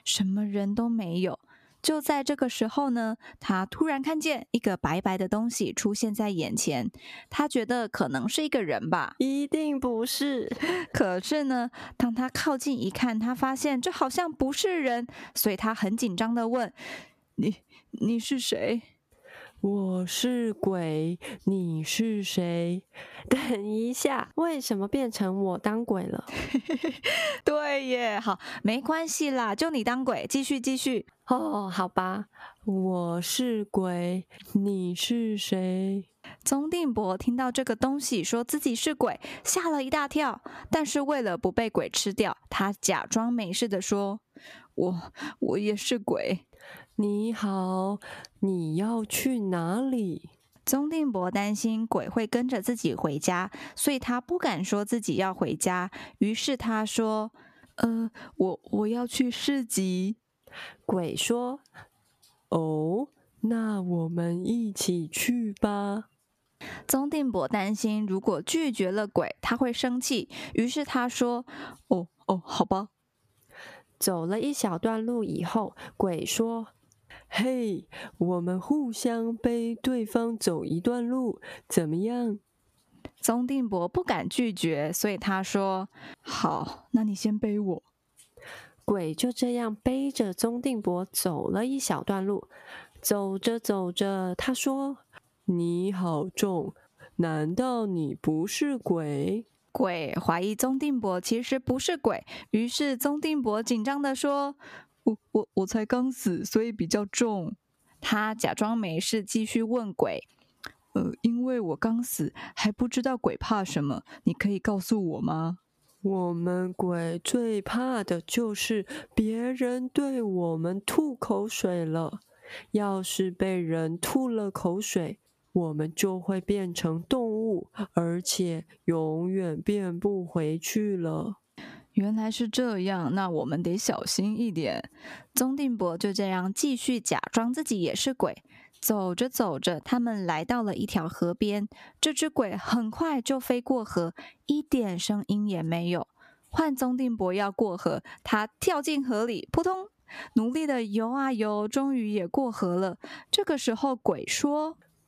什么人都没有。就在这个时候呢，他突然看见一个白白的东西出现在眼前，他觉得可能是一个人吧，一定不是。可是呢，当他靠近一看，他发现这好像不是人，所以他很紧张的问：“你你是谁？”我是鬼，你是谁？等一下，为什么变成我当鬼了？对耶，好，没关系啦，就你当鬼，继续继续。哦、oh, oh,，好吧，我是鬼，你是谁？宗定博听到这个东西说自己是鬼，吓了一大跳。但是为了不被鬼吃掉，他假装没事的说：“我我也是鬼，你好。”你要去哪里？宗定伯担心鬼会跟着自己回家，所以他不敢说自己要回家。于是他说：“呃，我我要去市集。”鬼说：“哦，那我们一起去吧。”宗定伯担心如果拒绝了鬼，他会生气，于是他说：“哦哦，好吧。”走了一小段路以后，鬼说。嘿、hey,，我们互相背对方走一段路，怎么样？宗定伯不敢拒绝，所以他说：“好，那你先背我。”鬼就这样背着宗定伯走了一小段路。走着走着，他说：“你好重，难道你不是鬼？”鬼怀疑宗定伯其实不是鬼，于是宗定伯紧张地说。我我我才刚死，所以比较重。他假装没事，继续问鬼。呃，因为我刚死，还不知道鬼怕什么。你可以告诉我吗？我们鬼最怕的就是别人对我们吐口水了。要是被人吐了口水，我们就会变成动物，而且永远变不回去了。原来是这样，那我们得小心一点。宗定博就这样继续假装自己也是鬼。走着走着，他们来到了一条河边。这只鬼很快就飞过河，一点声音也没有。换宗定博要过河，他跳进河里，扑通，努力的游啊游，终于也过河了。这个时候，鬼说